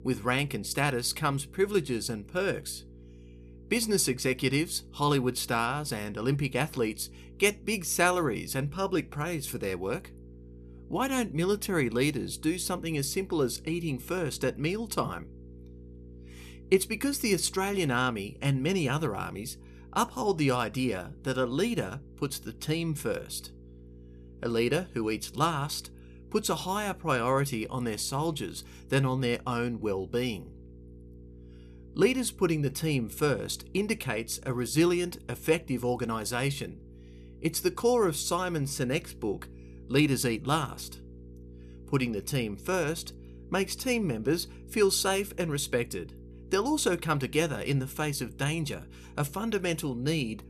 With rank and status comes privileges and perks. Business executives, Hollywood stars, and Olympic athletes get big salaries and public praise for their work. Why don't military leaders do something as simple as eating first at mealtime? It's because the Australian Army and many other armies Uphold the idea that a leader puts the team first. A leader who eats last puts a higher priority on their soldiers than on their own well being. Leaders putting the team first indicates a resilient, effective organization. It's the core of Simon Sinek's book, Leaders Eat Last. Putting the team first makes team members feel safe and respected. They'll also come together in the face of danger, a fundamental need